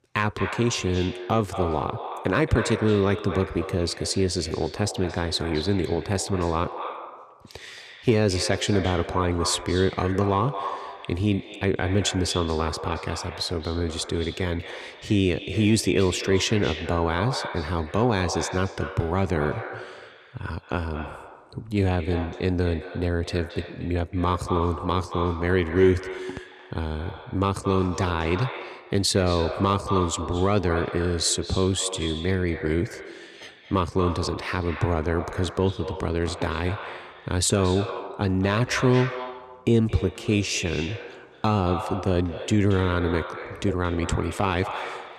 application of the law and i particularly like the book because cassius is an old testament guy so he was in the old testament a lot he has a section about applying the spirit of the law and he i, I mentioned this on the last podcast episode but i'm going to just do it again he he used the illustration of boaz and how boaz is not the brother uh, um, you have in in the narrative but you have machlon machlon married ruth uh, Machlon died, and so Machlon's brother is supposed to marry Ruth. Machlon doesn't have a brother because both of the brothers die. Uh, so, a natural implication of the Deuteronomic, Deuteronomy 25